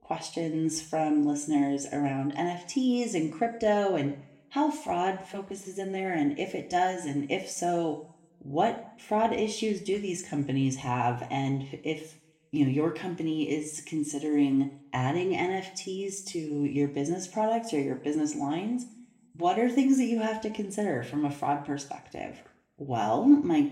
questions from listeners around NFTs and crypto and how fraud focuses in there, and if it does, and if so, what fraud issues do these companies have, and if you know, your company is considering adding NFTs to your business products or your business lines. What are things that you have to consider from a fraud perspective? Well, my